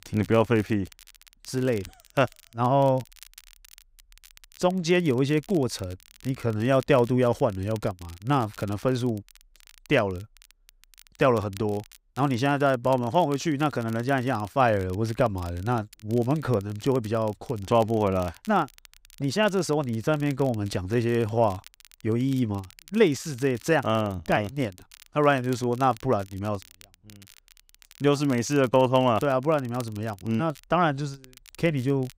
题，你不要废屁之类的。然后中间有一些过程。你可能要调度，要换人，要干嘛？那可能分数掉了，掉了很多。然后你现在再把我们放回去，那可能人家已经 o f f i r e 了，或是干嘛的？那我们可能就会比较困抓不回来。那你现在这时候你在那边跟我们讲这些话有意义吗？类似这这样概念的？那软 n 就说：“那不然你们要怎么样？”嗯，又是没事的沟通啊。对啊，不然你们要怎么样？嗯、那当然就是 Kenny 就